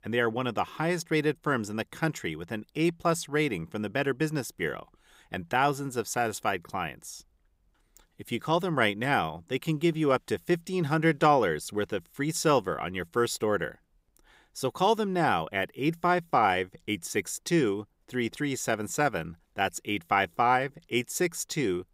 And they are one of the highest rated firms in the country with an A rating from the Better Business Bureau and thousands of satisfied clients. If you call them right now, they can give you up to $1,500 worth of free silver on your first order. So call them now at 855 862 3377, that's 855 862